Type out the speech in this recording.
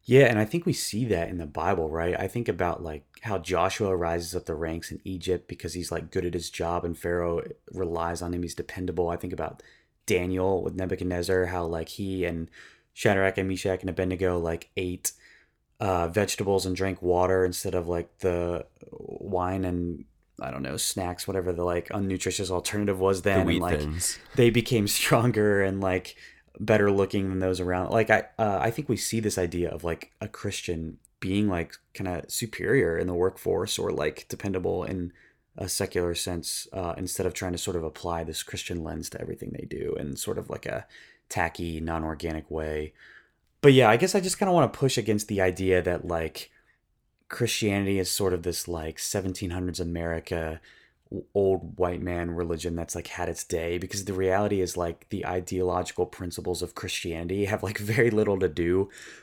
Yeah, and I think we see that in the Bible, right? I think about like how Joshua rises up the ranks in Egypt because he's like good at his job, and Pharaoh relies on him; he's dependable. I think about Daniel with Nebuchadnezzar, how like he and Shadrach and Meshach and Abednego like ate uh, vegetables and drank water instead of like the wine and i don't know snacks whatever the like unnutritious alternative was then the and, like they became stronger and like better looking than those around like i uh, i think we see this idea of like a christian being like kind of superior in the workforce or like dependable in a secular sense uh, instead of trying to sort of apply this christian lens to everything they do in sort of like a tacky non-organic way but yeah i guess i just kind of want to push against the idea that like Christianity is sort of this like 1700s America old white man religion that's like had its day because the reality is like the ideological principles of Christianity have like very little to do